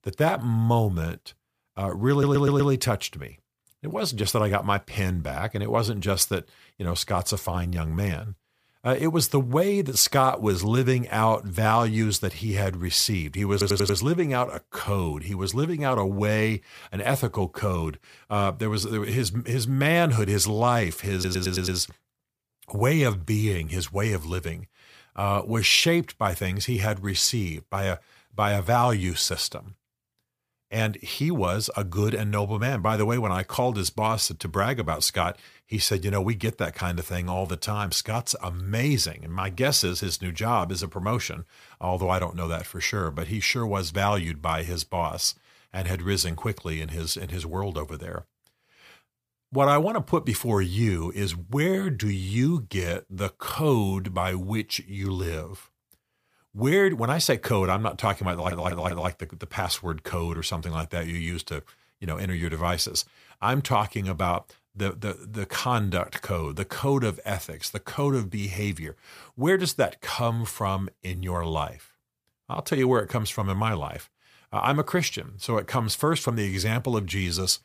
that that moment uh, really touched me it wasn't just that i got my pen back and it wasn't just that you know scott's a fine young man uh, it was the way that scott was living out values that he had received he was living out a code he was living out a way an ethical code uh, there was, there was his, his manhood his life his way of being his way of living uh, was shaped by things he had received by a, by a value system and he was a good and noble man. By the way, when I called his boss to brag about Scott, he said, you know, we get that kind of thing all the time. Scott's amazing. And my guess is his new job is a promotion, although I don't know that for sure, but he sure was valued by his boss and had risen quickly in his in his world over there. What I want to put before you is where do you get the code by which you live? Weird, when I say code, I'm not talking about like the, the password code or something like that you use to, you know, enter your devices. I'm talking about the, the, the conduct code, the code of ethics, the code of behavior. Where does that come from in your life? I'll tell you where it comes from in my life. I'm a Christian. So it comes first from the example of Jesus